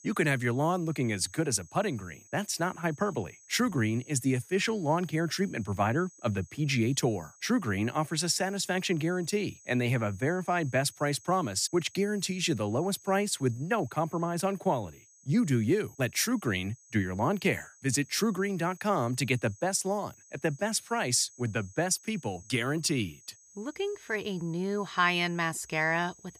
you can have your lawn looking as good as a putting green. That's not hyperbole. True green is the official lawn care treatment provider of the PGA Tour. True green offers a satisfaction guarantee, and they have a verified best price promise, which guarantees you the lowest price with no compromise on quality. You do you. Let TrueGreen do your lawn care. Visit truegreen.com to get the best lawn at the best price with the best people guaranteed. Looking for a new high end mascara